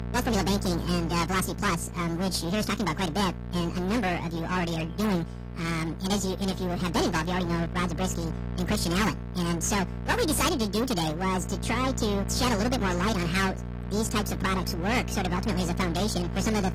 wealth formula banking and uh, velocity plus um, which you hear us talking about quite a bit and a number of you already are doing um, and as you and if you have been involved you already know rod zabriskie and christian allen and so what we decided to do today was to try to shed a little bit more light on how these types of products work, sort of ultimately as a foundation for some of the th-